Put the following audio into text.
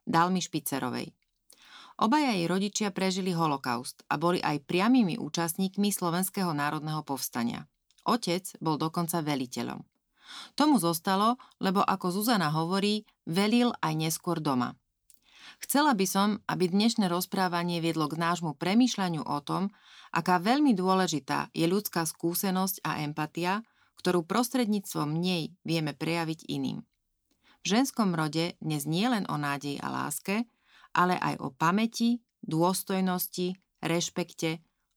Dalmi Špicerovej. Obaja jej rodičia prežili holokaust a boli aj priamými účastníkmi slovenského národného povstania. Otec bol dokonca veliteľom. Tomu zostalo, lebo ako Zuzana hovorí, velil aj neskôr doma. Chcela by som, aby dnešné rozprávanie viedlo k nášmu premyšľaniu o tom, aká veľmi dôležitá je ľudská skúsenosť a empatia, ktorú prostredníctvom nej vieme prejaviť iným. V ženskom rode dnes nie len o nádej a láske, ale aj o pamäti, dôstojnosti, rešpekte,